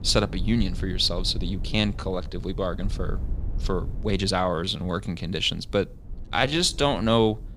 set up a union for yourself so that you can collectively bargain for for wages hours and working conditions but i just don't know